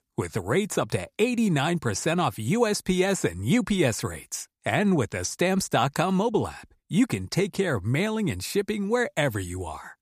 With rates up to 89% off USPS and UPS rates. And with the Stamps.com mobile app, you can take care of mailing and shipping wherever you are.